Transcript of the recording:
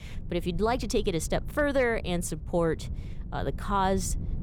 But if you'd like to take it a step further and support uh, the cause,